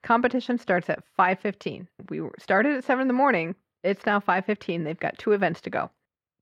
competition starts at 5:15. we started at 7 in the morning. it's now 5:15. they've got two events to go.